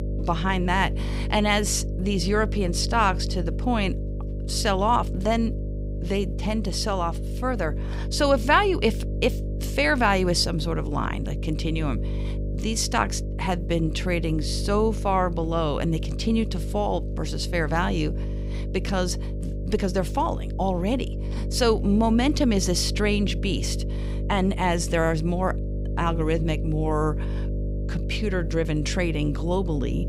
behind that. And as these European stocks, to the point, sell off, then they tend to sell off further. So if value, if if fair value is some sort of line, like the continuum, these stocks have been trading so far below, and they continue to fall versus fair value because because they're falling already so momentum is a strange beast and as there is more algorithmic more computer driven trading globally